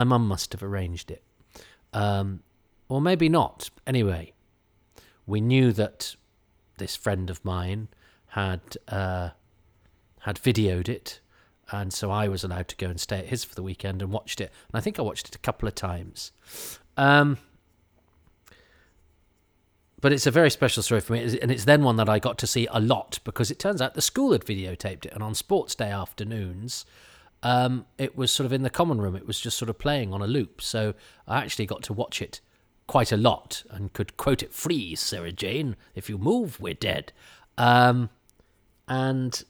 mum must have arranged it or um, well, maybe not anyway we knew that this friend of mine had uh, had videoed it and so i was allowed to go and stay at his for the weekend and watched it and i think i watched it a couple of times um, but it's a very special story for me and it's then one that i got to see a lot because it turns out the school had videotaped it and on sports day afternoons um, it was sort of in the common room it was just sort of playing on a loop so i actually got to watch it quite a lot and could quote it freeze sarah jane if you move we're dead um, and